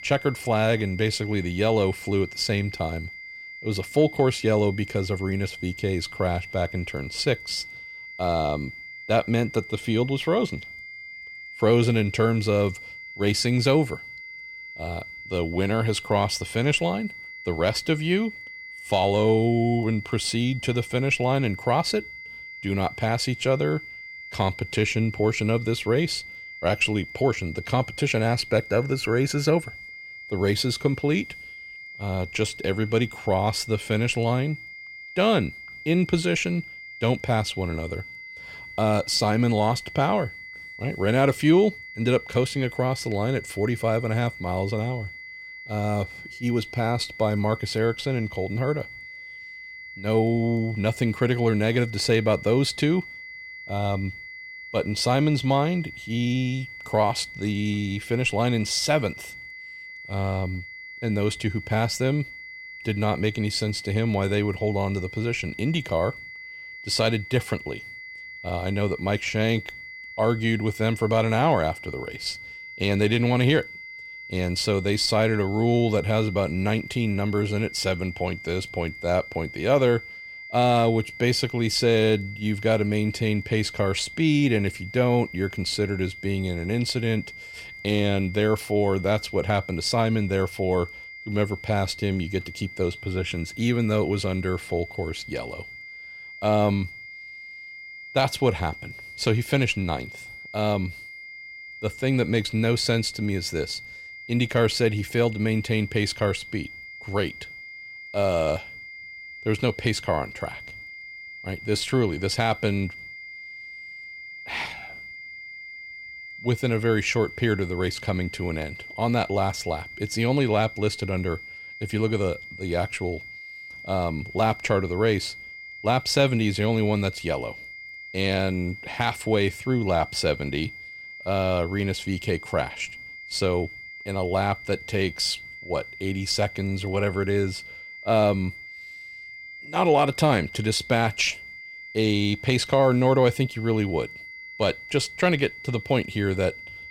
checkered flag and basically the yellow flew at the same time. It was a full course yellow because of Renus VK's crash back in turn six. Um, that meant that the field was frozen. Frozen in terms of racing's over. Uh, the winner has crossed the finish line. the rest of you, follow and proceed to the finish line and cross it. do not pass each other. competition portion of this race, or actually portion, the competition aspect of this race is over. the race is complete. Uh, just everybody cross the finish line. done. in position. don't pass one another. Uh, simon lost power. right. ran out of fuel. ended up coasting across the line at 45.5 miles an hour. Uh, he was passed by Marcus Erickson and Colton Herta. No, nothing critical or negative to say about those two. Um, but in Simon's mind, he crossed the finish line in seventh, um, and those two who passed them did not make any sense to him why they would hold on to the position. IndyCar decided differently. Uh, I know that Mike Shank argued with them for about an hour after the race, and they didn't want to hear it. And so they cited a rule that has about 19 numbers in it seven point this, point that, point the other, uh, which basically said you've got to maintain pace car speed. And if you don't, you're considered as being in an incident. And therefore, that's what happened to Simon. Therefore, whomever passed him, you get to keep those positions, even though it was under full course yellow. Um, that's what happened. So he finished ninth. Um, the thing that makes no sense to me is this. IndyCar said he failed to maintain pace car speed. Great, uh, there was no pace car on track. Right, this truly this happened within a very short period of the race coming to an end on that last lap. It's the only lap listed under if you look at the the actual um, lap chart of the race. Lap seventy is the only one that's yellow, and halfway through lap seventy, uh, Renus VK crashed. So. In a lap that takes what 80 seconds or whatever it is, um, not a lot of time to dispatch a pace car, nor do I think you really would. But just trying to get to the point here that